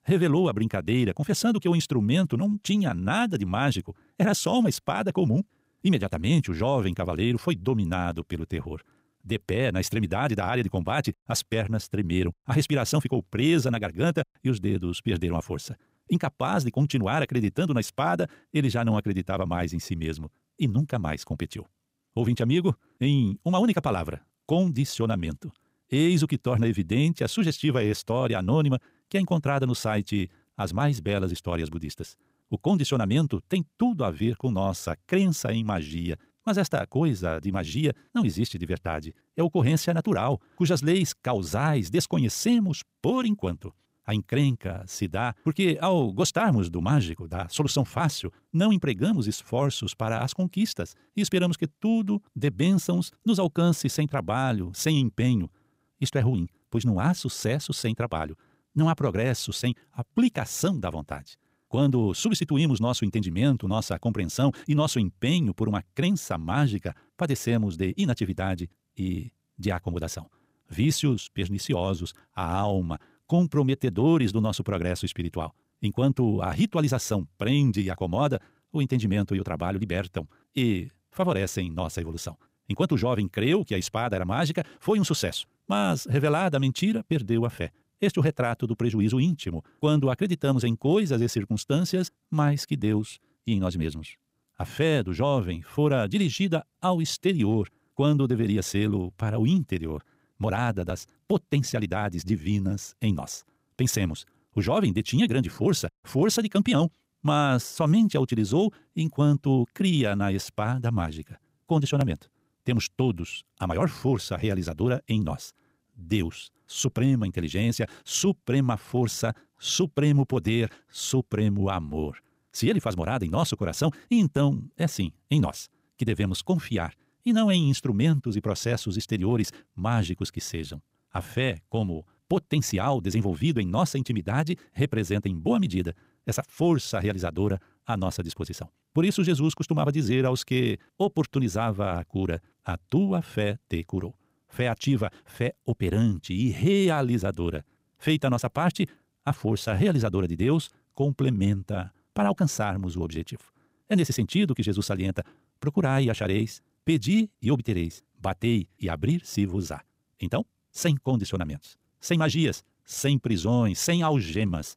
Revelou a brincadeira, confessando que o instrumento não tinha nada de mágico, era só uma espada comum. Imediatamente, o jovem cavaleiro foi dominado pelo terror. De pé, na extremidade da área de combate, as pernas tremeram, a respiração ficou presa na garganta e os dedos perderam a força. Incapaz de continuar acreditando na espada, ele já não acreditava mais em si mesmo e nunca mais competiu. Ouvinte, amigo, em uma única palavra, condicionamento. Eis o que torna evidente a sugestiva história anônima que é encontrada no site As Mais Belas Histórias Budistas. O condicionamento tem tudo a ver com nossa crença em magia. Mas esta coisa de magia não existe de verdade. É ocorrência natural, cujas leis causais desconhecemos por enquanto. A encrenca se dá porque, ao gostarmos do mágico, da solução fácil, não empregamos esforços para as conquistas. E esperamos que tudo, de bênçãos, nos alcance sem trabalho, sem empenho. Isto é ruim, pois não há sucesso sem trabalho, não há progresso sem aplicação da vontade. Quando substituímos nosso entendimento, nossa compreensão e nosso empenho por uma crença mágica, Padecemos de inatividade e de acomodação. Vícios perniciosos à alma, comprometedores do nosso progresso espiritual. Enquanto a ritualização prende e acomoda, o entendimento e o trabalho libertam e favorecem nossa evolução. Enquanto o jovem creu que a espada era mágica, foi um sucesso. Mas, revelada a mentira, perdeu a fé. Este é o retrato do prejuízo íntimo, quando acreditamos em coisas e circunstâncias mais que Deus e em nós mesmos. A fé do jovem fora dirigida ao exterior, quando deveria sê-lo para o interior morada das potencialidades divinas em nós. Pensemos. O jovem detinha grande força, força de campeão, mas somente a utilizou enquanto cria na espada mágica. Condicionamento. Temos todos a maior força realizadora em nós. Deus Suprema inteligência, suprema força, supremo poder, supremo amor. Se ele faz morada em nosso coração, então é sim, em nós que devemos confiar, e não em instrumentos e processos exteriores, mágicos que sejam. A fé, como Potencial desenvolvido em nossa intimidade representa, em boa medida, essa força realizadora à nossa disposição. Por isso, Jesus costumava dizer aos que oportunizava a cura: A tua fé te curou. Fé ativa, fé operante e realizadora. Feita a nossa parte, a força realizadora de Deus complementa para alcançarmos o objetivo é nesse sentido que Jesus salienta procurai e achareis pedi e obtereis, batei e abrir se vos há então sem condicionamentos sem magias sem prisões, sem algemas